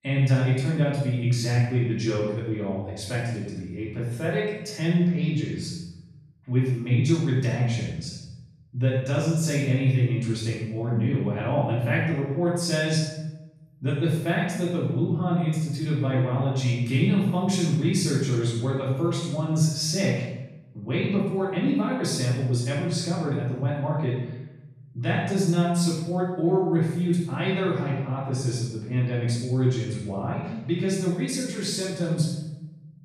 and uh, it turned out to be exactly the joke that we all expected it to be. A pathetic 10 pages with major redactions that doesn't say anything interesting or new at all. In fact, the report says that the fact that the Wuhan Institute of Virology gain of function researchers were the first ones sick way before any virus sample was ever discovered at the wet market. That does not support or refute either hypothesis of the pandemic's origins. Why? Because the researcher's symptoms